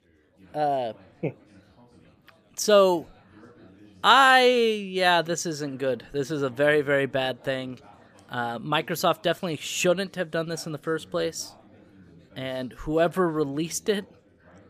uh, hmm. so I, yeah, this isn't good. This is a very, very bad thing. Uh, Microsoft definitely shouldn't have done this in the first place, and whoever released it,